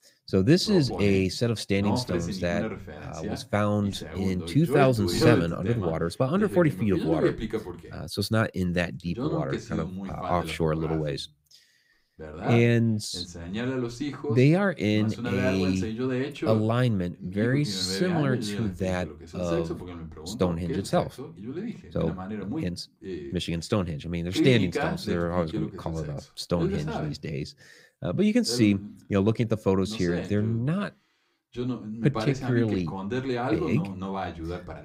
so this is a set of standing stones that uh, was found in 2007 under the water it's about under 40 feet of water uh, so it's not in that deep of water kind of uh, offshore a little ways and they are in a alignment very similar to that of stonehenge itself so you know hints Michigan Stonehenge. I mean, they're standing stones, so they're always going to call it a Stonehenge these days. Uh, but you can see, you know, looking at the photos here, they're not particularly big, uh,